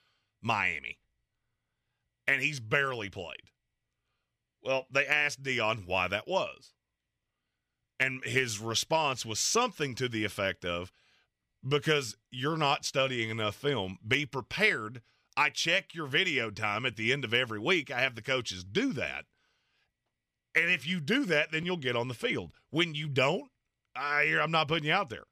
Miami, and he's barely played. Well, they asked Dion why that was. And his response was something to the effect of because you're not studying enough film. Be prepared. I check your video time at the end of every week. I have the coaches do that. And if you do that, then you'll get on the field. When you don't, I hear I'm not putting you out there